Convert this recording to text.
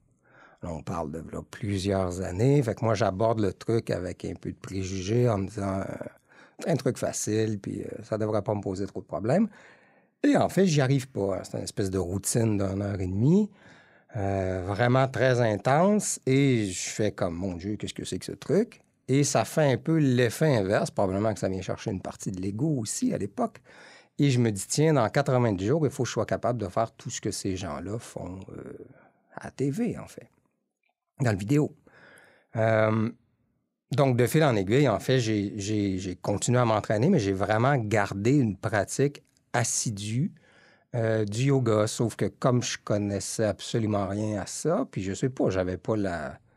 Alors, on parle de là, plusieurs années. Fait que moi, j'aborde le truc avec un peu de préjugé en me disant... Euh, un truc facile, puis euh, ça devrait pas me poser trop de problèmes. Et en fait, j'y arrive pas. C'est une espèce de routine d'une heure et demie, euh, vraiment très intense. Et je fais comme mon Dieu, qu'est-ce que c'est que ce truc? Et ça fait un peu l'effet inverse. Probablement que ça vient chercher une partie de l'ego aussi à l'époque. Et je me dis, tiens, dans 90 jours, il faut que je sois capable de faire tout ce que ces gens-là font euh, à TV, en fait, dans le vidéo. Euh... Donc, de fil en aiguille, en fait, j'ai, j'ai, j'ai continué à m'entraîner, mais j'ai vraiment gardé une pratique assidue euh, du yoga. Sauf que comme je connaissais absolument rien à ça, puis je sais pas, j'avais pas la